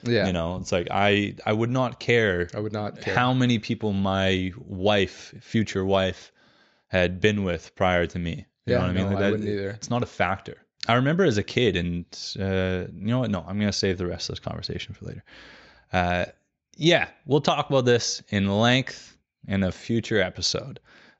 Yeah. You know, it's like I i would not care I would not how care. many people my wife, future wife, had been with prior to me. You yeah, know what I no, mean? Like I that, it's not a factor. I remember as a kid, and uh you know what? No, I'm gonna save the rest of this conversation for later. Uh yeah, we'll talk about this in length in a future episode.